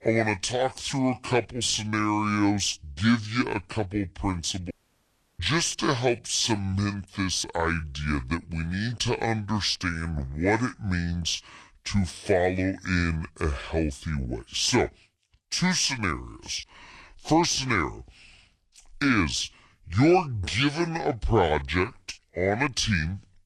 I want to talk through a couple scenarios, give you a couple principles just to help cement this idea that we need to understand what it means to follow in a healthy way. So, two scenarios. First scenario is you're given a project on a team